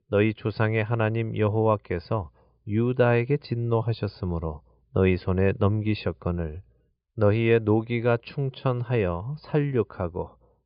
너희 조상의 하나님 여호와께서 유다에게 진노하셨으므로 너희 손에 넘기셨건을 너희의 노기가 충천하여 살륙하고